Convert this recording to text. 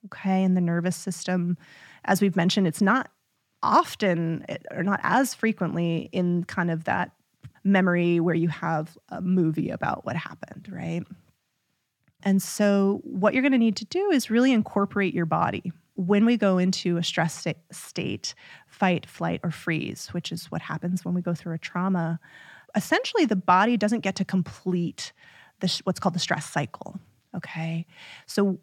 okay, in the nervous system. As we've mentioned, it's not often or not as frequently in kind of that memory where you have a movie about what happened, right? And so, what you're going to need to do is really incorporate your body. When we go into a stress st- state, fight, flight, or freeze, which is what happens when we go through a trauma, essentially the body doesn't get to complete the sh- what's called the stress cycle. Okay. So,